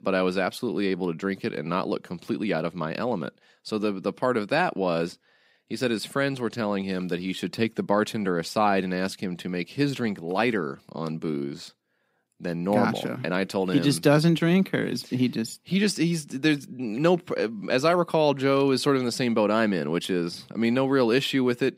but I was absolutely able to drink it and not look completely out of my element so the The part of that was he said his friends were telling him that he should take the bartender aside and ask him to make his drink lighter on booze. Than normal, gotcha. and I told him he just doesn't drink, or is he just he just he's there's no as I recall, Joe is sort of in the same boat I'm in, which is I mean no real issue with it,